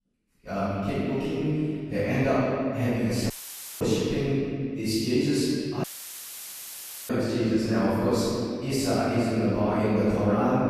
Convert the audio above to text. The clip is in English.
um, keep looking. They end up having a sense worshiping this Jesus. I know it's Jesus. Now, of course, Isa is in the ba- in the Quran.